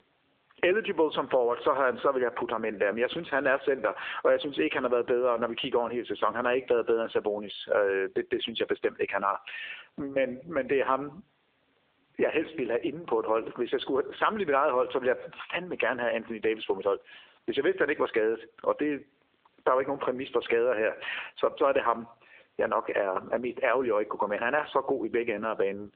eligible som forward, så, havde han, så vil jeg putte ham ind der. Men jeg synes, han er center, og jeg synes ikke, han har været bedre, når vi kigger over en hel sæson. Han har ikke været bedre end Sabonis. Uh, det, det synes jeg bestemt ikke, han har. Men, men det er ham, jeg helst ville have inden på et hold. Hvis jeg skulle samle mit eget hold, så ville jeg fandme gerne have Anthony Davis på mit hold. Hvis jeg vidste, at han ikke var skadet, og det, der er jo ikke nogen præmis for skader her, så, så er det ham, jeg nok er, er mest ærgerlig over, ikke kunne komme ind. Han er så god i begge ender af banen.